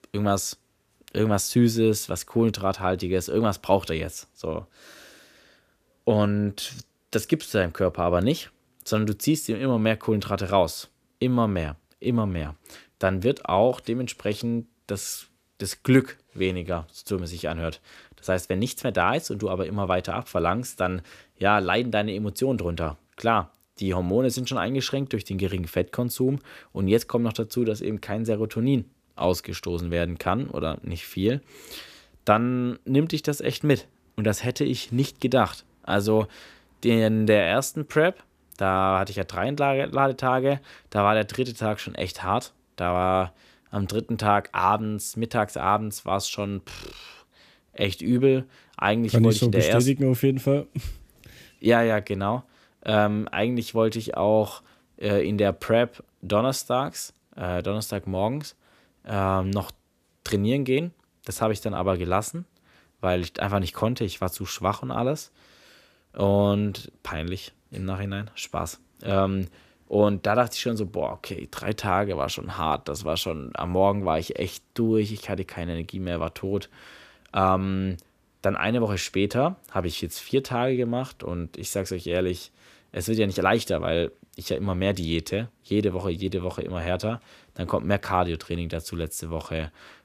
irgendwas, irgendwas Süßes, was Kohlenhydrathaltiges, irgendwas braucht er jetzt, so und das gibt es deinem Körper aber nicht, sondern du ziehst ihm immer mehr Kohlenhydrate raus, immer mehr, immer mehr. Dann wird auch dementsprechend das, das Glück weniger, so wie es sich anhört. Das heißt, wenn nichts mehr da ist und du aber immer weiter abverlangst, dann ja, leiden deine Emotionen drunter. Klar, die Hormone sind schon eingeschränkt durch den geringen Fettkonsum. Und jetzt kommt noch dazu, dass eben kein Serotonin ausgestoßen werden kann oder nicht viel. Dann nimmt dich das echt mit. Und das hätte ich nicht gedacht. Also in der ersten Prep, da hatte ich ja drei Ladetage, da war der dritte Tag schon echt hart. Da war am dritten Tag abends, mittagsabends, war es schon... Pff, Echt übel. Eigentlich Kann wollte ich, ich so der bestätigen, Erst- auf jeden Fall. Ja, ja, genau. Ähm, eigentlich wollte ich auch äh, in der Prep Donnerstags, äh, Donnerstagmorgens ähm, noch trainieren gehen. Das habe ich dann aber gelassen, weil ich einfach nicht konnte. Ich war zu schwach und alles und peinlich im Nachhinein. Spaß. Ähm, und da dachte ich schon so, boah, okay, drei Tage war schon hart. Das war schon. Am Morgen war ich echt durch. Ich hatte keine Energie mehr. War tot. Ähm, dann eine Woche später habe ich jetzt vier Tage gemacht und ich sage es euch ehrlich, es wird ja nicht leichter, weil ich ja immer mehr diäte, jede Woche, jede Woche immer härter, dann kommt mehr Cardiotraining dazu, letzte Woche,